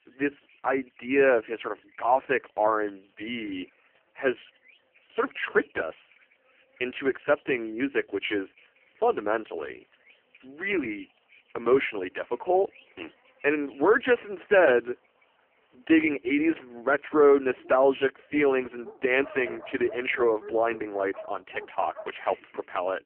this idea of his sort of gothic r&b has sort of tricked us into accepting music which is fundamentally really emotionally difficult hmm. and we're just instead Digging 80s retro nostalgic feelings and dancing to the intro of Blinding Lights on TikTok, which helped propel it